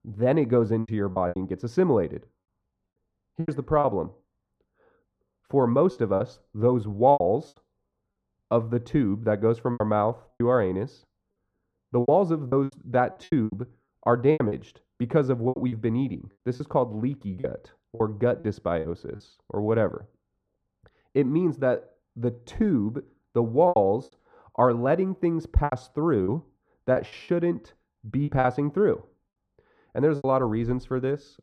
then it goes into your body and gets assimilated here's the problem for most of us those walls of the tube that goes from our mouth to our anus the walls of those that tube are damaged because of what we've been eating this is called leaky gut or gut dysbiosis or whatever it means that the tube the walls are letting things pass through that shouldn't be passing through. And there's a lot of reasons for this.